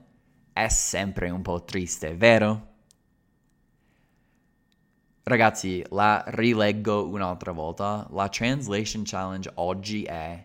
è sempre un po' triste vero Ragazzi, la rileggo un'altra volta, la Translation Challenge oggi è